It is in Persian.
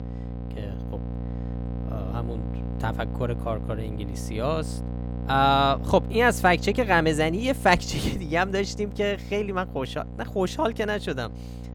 که خب همون تفکر کارکار انگلیسی هاست. خب این از فکچه که غمزنی یه فکچه که دیگه هم داشتیم که خیلی من خوشحال نه خوشحال که نشدم